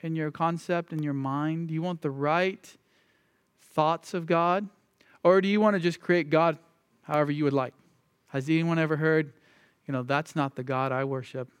in your concept in your mind do you want the right thoughts of god or do you want to just create god however you would like has anyone ever heard you know, that's not the God I worship,